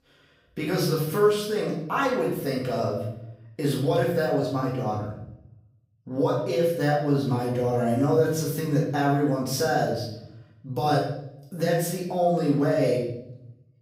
Because the first thing I would think of is what if that was my daughter? What if that was my daughter? I know that's the thing that everyone says, but that's the only way